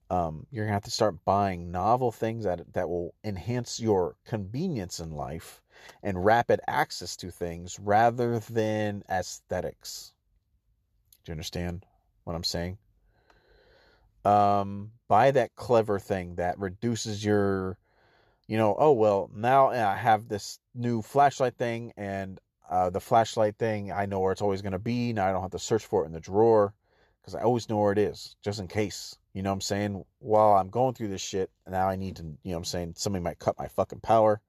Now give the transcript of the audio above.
Um, you're going to have to start buying novel things that, that will enhance your convenience in life and rapid access to things rather than aesthetics. Do you understand what I'm saying? Um, buy that clever thing that reduces your, you know, oh, well, now I have this new flashlight thing, and uh, the flashlight thing, I know where it's always going to be. Now I don't have to search for it in the drawer. Because I always know where it is, just in case. You know what I'm saying? While I'm going through this shit, now I need to, you know what I'm saying? Somebody might cut my fucking power.